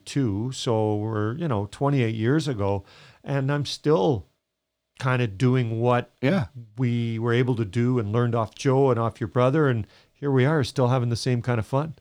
So we're, you know, 28 years ago and I'm still kind of doing what yeah. we were able to do and learned off Joe and off your brother. And here we are still having the same kind of fun.